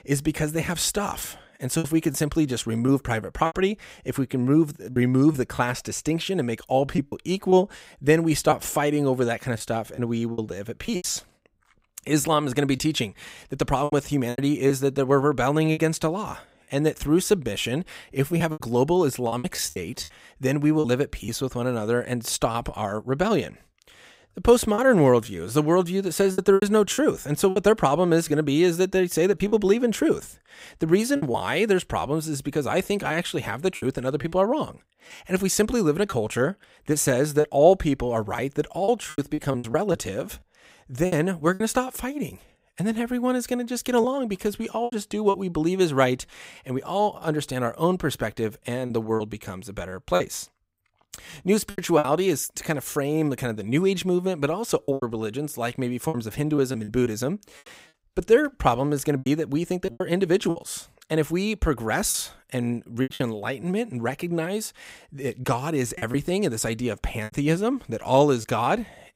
is because they have stuff. And so, if we could simply just remove private property, if we can move, remove the class distinction and make all people equal, then we stop fighting over that kind of stuff and we will live at peace. Islam is going to be teaching that the problem with humanity is that we're rebelling against Allah. And that through submission, if we have a global Islamic state, then we will live at peace with one another and stop our rebellion. The postmodern worldview is the worldview that says that there is no truth. And so, what their problem is going to be is that they say that people believe in truth. The reason why there's problems is because I think I actually have the truth and other people are wrong. And if we simply live in a culture that says that all people are right, that all truth becomes relative, then we're going to stop fighting. And then everyone is going to just get along because we all just do what we believe is right and we all understand our own perspective and the world becomes a better place. New spirituality is to kind of frame the kind of the new age movement, but also older religions like maybe forms of Hinduism and Buddhism. But their problem is going to be that we think that we're individuals. And if we progress and reach enlightenment and recognize that God is everything and this idea of pantheism, that all is God,